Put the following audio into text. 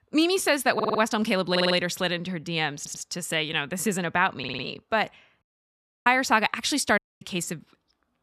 Mimi says that West Elm Caleb later slid into her DMs to say, "You know, this isn't about me, but entire saga actually started a case of